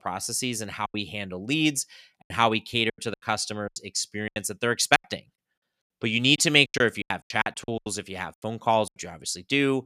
and how we handle leads and how we cater to the customer's experience that they're expecting. But you need to make sure if you have chat tools, if you have phone calls, which you obviously do,